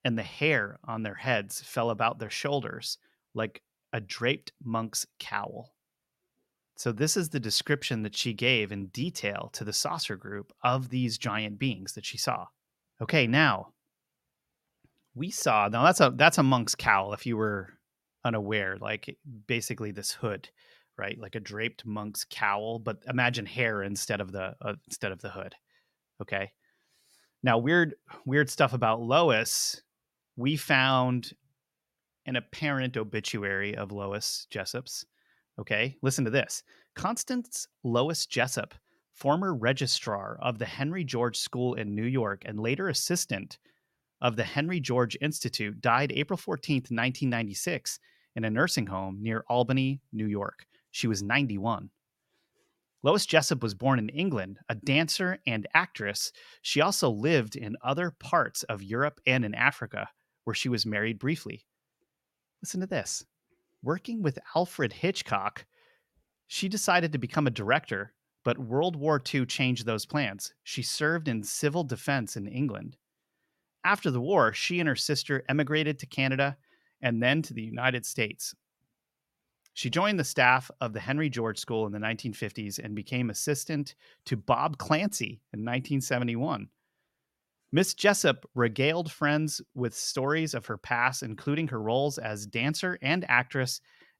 and the hair on their heads fell about their shoulders like a draped monk's cowl. So this is the description that she gave in detail to the saucer group of these giant beings that she saw. Okay, now we saw now that's a that's a monk's cowl if you were unaware, like basically this hood, right? Like a draped monk's cowl, but imagine hair instead of the uh, instead of the hood. Okay. Now weird weird stuff about Lois we found an apparent obituary of Lois Jessup's. Okay, listen to this. Constance Lois Jessup, former registrar of the Henry George School in New York and later assistant of the Henry George Institute, died April 14, 1996 in a nursing home near Albany, New York. She was ninety-one. Lois Jessup was born in England, a dancer and actress. She also lived in other parts of Europe and in Africa. Where she was married briefly. Listen to this. Working with Alfred Hitchcock, she decided to become a director, but World War II changed those plans. She served in civil defense in England. After the war, she and her sister emigrated to Canada and then to the United States. She joined the staff of the Henry George School in the 1950s and became assistant to Bob Clancy in 1971. Miss Jessup regaled friends with stories of her past, including her roles as dancer and actress,